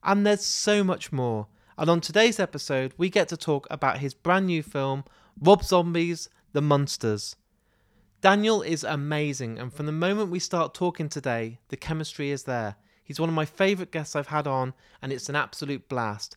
and there's so much more. And on today's episode, we get to talk about his brand new film rob zombies the monsters daniel is amazing and from the moment we start talking today the chemistry is there he's one of my favorite guests i've had on and it's an absolute blast